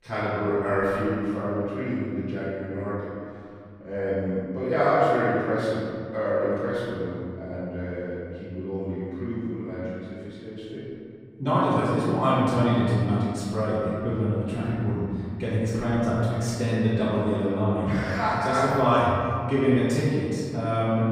caliber are few and far between in the January market. Um, but yeah, I was very impressive, or impressed with him, and uh, he will only improve, one imagines, if he stays fit. Nigel says, "Is what Ivan Tony did to the magic spray the equivalent of a traffic warden getting his crayons out to extend a double yellow line to justify giving a ticket?" Um,